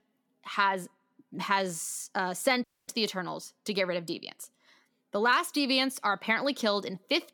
has has uh, sent the Eternals to get rid of deviants. The last deviants are apparently killed in